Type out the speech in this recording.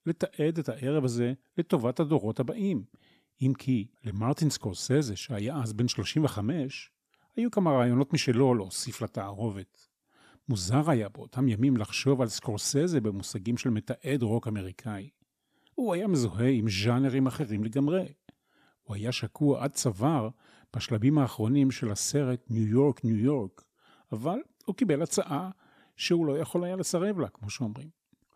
לתעד את הערב הזה לטובת הדורות הבאים, אם כי למרטין סקורסזה, שהיה אז בן 35, היו כמה רעיונות משלו להוסיף לתערובת. מוזר היה באותם ימים לחשוב על סקורסזה במושגים של מתעד רוק אמריקאי. הוא היה מזוהה עם ז'אנרים אחרים לגמרי. הוא היה שקוע עד צוואר בשלבים האחרונים של הסרט ניו יורק ניו יורק, אבל הוא קיבל הצעה שהוא לא יכול היה לסרב לה, כמו שאומרים.